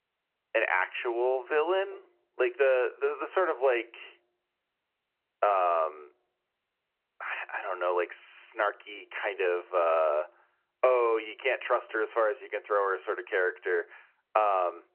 an actual villain, like the the the sort of like, um. I don't know, like snarky, kind of, uh, oh, you can't trust her as far as you can throw her, sort of character. Um,